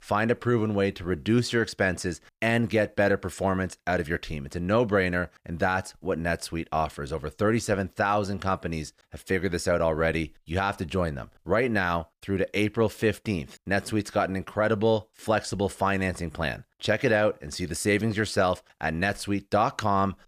Find a proven way to reduce your expenses and get better performance out of your team. It's a no-brainer, and that's what NetSuite offers. Over 37,000 companies have figured this out already. You have to join them. Right now, through to April 15th, NetSuite's got an incredible, flexible financing plan. Check it out and see the savings yourself at NetSuite.com